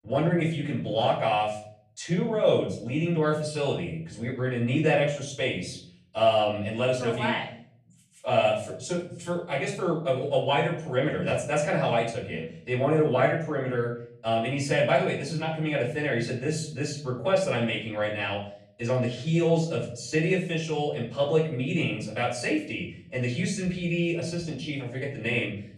wondering if you can block off two roads leading to our facility because we, we're going to need that extra space. Um, and let us For know what? if you uh for, so for i guess for a, a wider perimeter that's that's kind of how i took it mm-hmm. they wanted a wider perimeter um and he said by the way this is not coming out of thin air he said this this request that i'm making right now is on the heels of city official and public meetings about safety, and the Houston PD assistant chief—I forget the name,